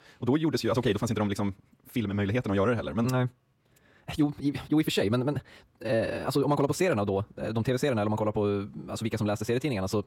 Och då gjordes ju, alltså okej, okay, då fanns inte de liksom filmmöjligheterna att göra det heller. Men... Nej. Jo, i och jo för sig, men, men eh, alltså om man kollar på serierna då, de tv-serierna, eller om man kollar på alltså, vilka som läste serietidningarna, alltså,